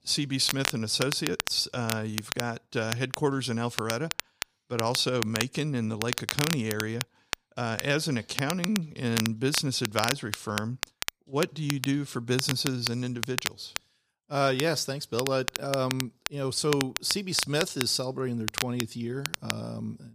cb smith and associates uh, you've got uh, headquarters in Alpharetta, but also macon in the lake oconee area uh, as an accounting and business advisory firm what do you do for businesses and individuals uh, yes, thanks, Bill. Uh, um, you know, so CB Smith is celebrating their twentieth year